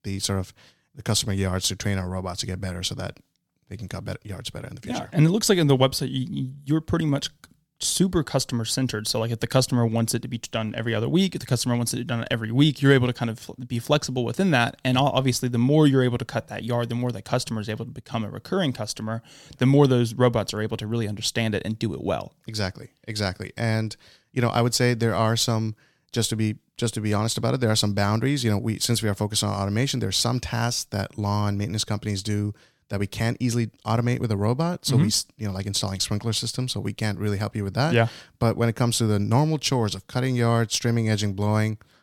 the sort of the customer yards to train our robots to get better so that they can cut better yards better in the future yeah. and it looks like in the website you you're pretty much super customer centered so like if the customer wants it to be done every other week if the customer wants it done every week you're able to kind of be flexible within that and obviously the more you're able to cut that yard the more that customer is able to become a recurring customer the more those robots are able to really understand it and do it well exactly exactly and you know i would say there are some just to be just to be honest about it there are some boundaries you know we since we are focused on automation there's some tasks that lawn maintenance companies do that we can't easily automate with a robot, so mm-hmm. we, you know, like installing sprinkler systems. So we can't really help you with that. Yeah. But when it comes to the normal chores of cutting yards, streaming, edging, blowing,